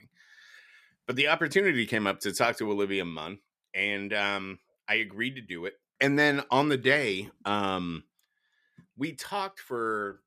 but the opportunity came up to talk to Olivia Munn, and um, I agreed to do it. And then on the day, um, we talked for